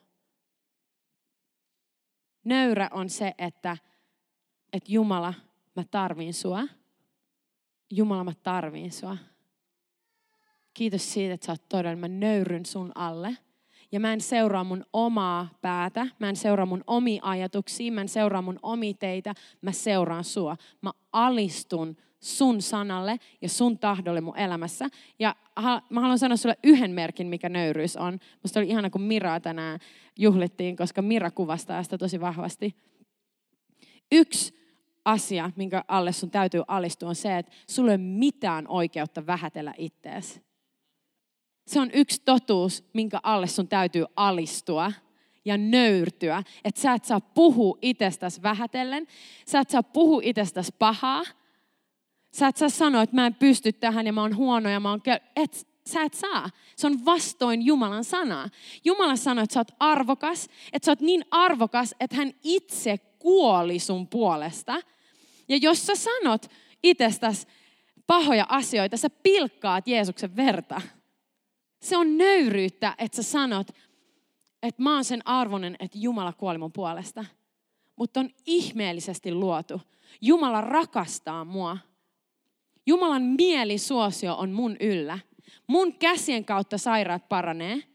Nöyrä on se, että, että Jumala, mä tarviin sua. Jumala, mä tarviin sua. Kiitos siitä, että sä todella, mä nöyryn sun alle. Ja mä en seuraa mun omaa päätä, mä en seuraa mun omi ajatuksia, mä en seuraa mun omi teitä, mä seuraan sua. Mä alistun sun sanalle ja sun tahdolle mun elämässä. Ja mä haluan sanoa sulle yhden merkin, mikä nöyryys on. Musta oli ihana, kun Mira tänään juhlettiin koska Mira kuvastaa sitä tosi vahvasti. Yksi asia, minkä alle sun täytyy alistua, on se, että sulle ei ole mitään oikeutta vähätellä itseäsi. Se on yksi totuus, minkä alle sun täytyy alistua. Ja nöyrtyä, että sä et saa puhua itsestäsi vähätellen, sä et saa puhua itsestäsi pahaa, Sä et sanoa, että mä en pysty tähän ja mä oon huono ja mä oon... Et, sä et saa. Se on vastoin Jumalan sanaa. Jumala sanoi, että sä oot arvokas. Että sä oot niin arvokas, että hän itse kuoli sun puolesta. Ja jos sä sanot itsestäsi pahoja asioita, sä pilkkaat Jeesuksen verta. Se on nöyryyttä, että sä sanot, että mä oon sen arvonen, että Jumala kuoli mun puolesta. Mutta on ihmeellisesti luotu. Jumala rakastaa mua Jumalan mielisuosio on mun yllä. Mun käsien kautta sairaat paranee.